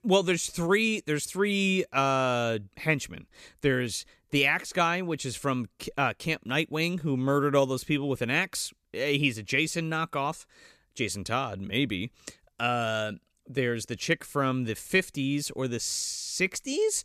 well, there's three. There's three uh henchmen. There's the axe guy, which is from uh, Camp Nightwing, who murdered all those people with an axe. He's a Jason knockoff, Jason Todd maybe. Uh, there's the chick from the 50s or the 60s